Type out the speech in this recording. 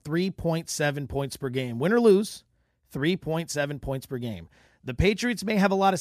points per game. Win or lose, 3.7 points per game. The Patriots may have a lot of